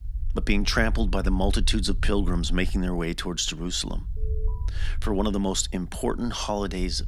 but being trampled by the multitudes of pilgrims making their way towards Jerusalem for one of the most important holidays